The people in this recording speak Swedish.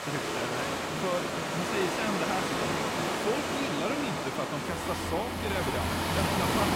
rykte. Nej. För han säger sen det här citatet. Folk gillar dem inte för att de kastar saker överallt, öppnar